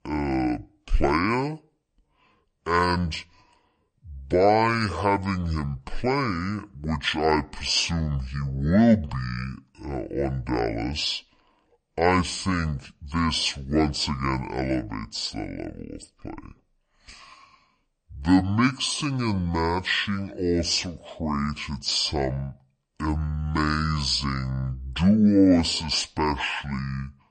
player and. By having him play, which I presume he will be uh, on Dallas, I think this once again elevates the level of play. The mixing and matching also created some amazing duos, especially,